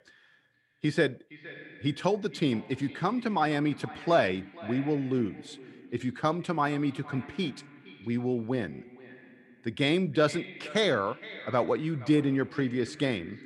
He said, he told the team, if you come to Miami to play, we will lose. If you come to Miami to compete, we will win. The game doesn't care about what you did in your previous game.